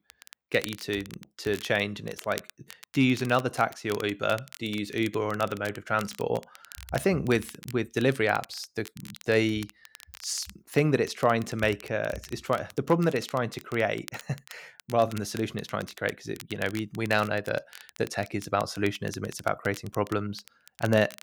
get you to to change and it's like do you use another taxi or Uber? Do you use Uber or another mode of transport? I think with with delivery apps the the thing that it's trying to make uh, is try the problem that it's trying to create rather than the solution it's trying to create because you know, we we now know that that tech is about solutionism, it's about creating problems and that